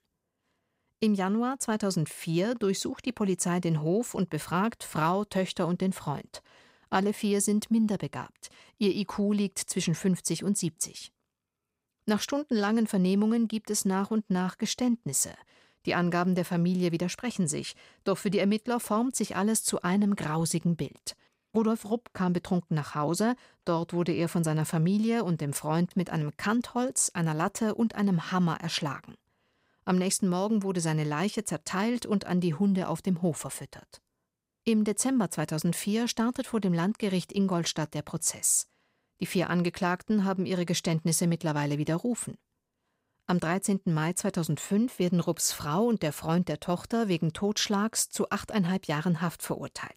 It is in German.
Im Januar 2004 durchsucht die Polizei den Hof und befragt Frau, Töchter und den Freund. Alle vier sind minderbegabt. Ihr IQ liegt zwischen 50 und 70. Nach stundenlangen Vernehmungen gibt es nach und nach Geständnisse. Die Angaben der Familie widersprechen sich. Doch für die Ermittler formt sich alles zu einem grausigen Bild. Rudolf Rupp kam betrunken nach Hause. Dort wurde er von seiner Familie und dem Freund mit einem Kantholz, einer Latte und einem Hammer erschlagen. Am nächsten Morgen wurde seine Leiche zerteilt und an die Hunde auf dem Hof verfüttert. Im Dezember 2004 startet vor dem Landgericht Ingolstadt der Prozess. Die vier Angeklagten haben ihre Geständnisse mittlerweile widerrufen. Am 13. Mai 2005 werden Rupps Frau und der Freund der Tochter wegen Totschlags zu achteinhalb Jahren Haft